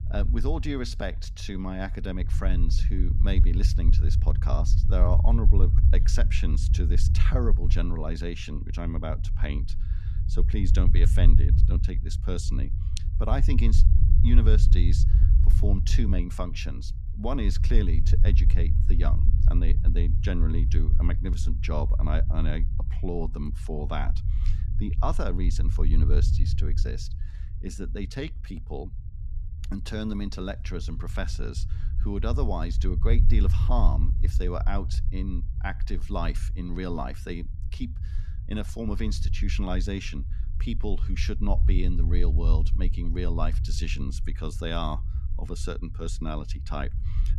uh, with all due respect to my academic friends who may be listening to this podcast, there are honourable exceptions to this terrible generalisation which I am about to paint. So please don't be offended. Don't take this personally. But I think in universities. Perform two main functions. one is clearly to educate the young and they and they generally do a magnificent job and i and I applaud them for that. The other reason for universities to exist is that they take people and turn them into lecturers and professors who would otherwise do a great deal of harm if they were out in active life in real life. They keep in a form of institutionalization people who should not be in the real world making real life decisions because they are. Of a certain personality type,